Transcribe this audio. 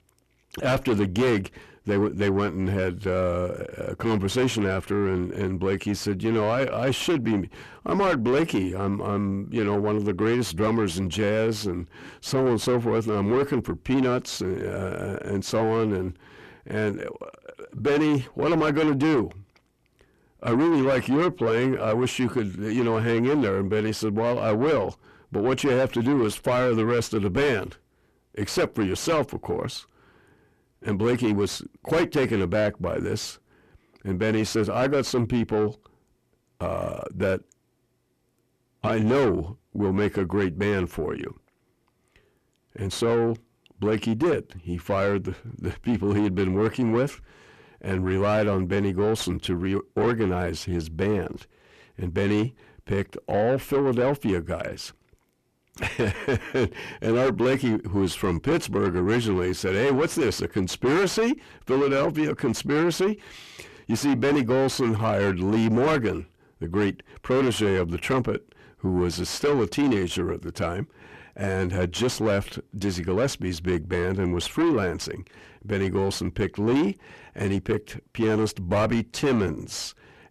after the gig, they, w- they went and had uh, a conversation after, and, and Blakey said, You know, I, I should be. I'm Art Blakey. I'm, I'm, you know, one of the greatest drummers in jazz, and so on and so forth. And I'm working for Peanuts, and, uh, and so on. And and uh, Benny, what am I going to do? I really like your playing. I wish you could, you know, hang in there. And Benny said, "Well, I will, but what you have to do is fire the rest of the band, except for yourself, of course." And Blakey was quite taken aback by this. And Benny says, "I got some people uh, that." I know we'll make a great band for you. And so Blakey did. He fired the, the people he had been working with and relied on Benny Golson to reorganize his band. And Benny picked all Philadelphia guys. and Art Blakey, who was from Pittsburgh originally, said, "Hey, what's this? A conspiracy? Philadelphia conspiracy? You see, Benny Golson hired Lee Morgan, the great protege of the trumpet. Who was a, still a teenager at the time and had just left Dizzy Gillespie's big band and was freelancing? Benny Golson picked Lee and he picked pianist Bobby Timmons